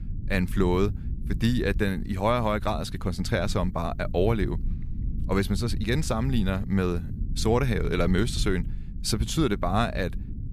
af en flåde, fordi at den i højere og højere grad skal koncentrere sig om bare at overleve. Og hvis man så igen sammenligner med Sortehavet eller med Østersøen, så betyder det bare, at